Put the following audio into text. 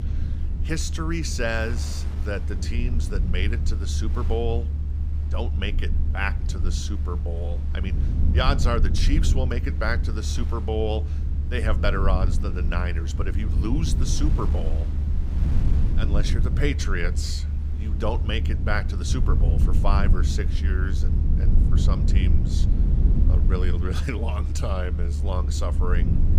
history says that the teams that made it to the Super Bowl don't make it back to the Super Bowl. I mean, the odds are the Chiefs will make it back to the Super Bowl. They have better odds than the Niners. But if you lose the Super Bowl, unless you're the Patriots, you don't make it back to the Super Bowl for five or six years, and, and for some teams, a really really long time. As long-suffering